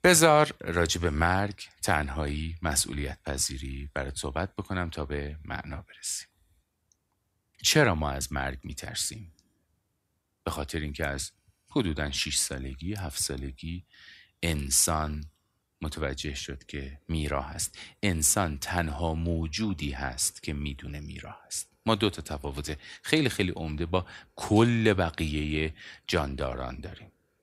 بذار راجب مرگ تنهایی مسئولیت پذیری برات صحبت بکنم تا به معنا برسیم چرا ما از مرگ میترسیم؟ به خاطر اینکه از حدودا 6 سالگی هفت سالگی انسان متوجه شد که میراه است انسان تنها موجودی هست که میدونه میراه است ما دو تا تفاوته خیلی خیلی عمده با کل بقیه جانداران داریم